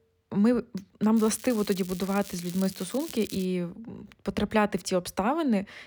ми, нам властиво тоді будувати з людьми стосунки і потрапляти в ті обставини,